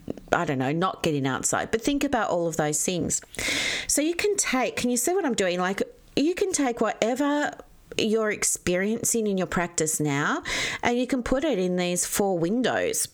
I don't know, not getting outside? But think about all of those things. So you can take, can you see what I'm doing? Like, you can take whatever. You're experiencing in your practice now, and you can put it in these four windows